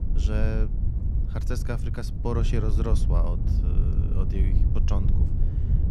że harcerska Afryka sporo się rozrosła od jej od początków